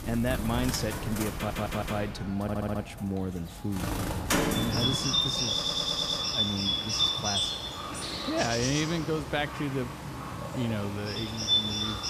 and that mindset can be applied to much more than food mm-hmm. uh, this, is, this is i mean this is classic yeah it even goes back to the you know the asians in the news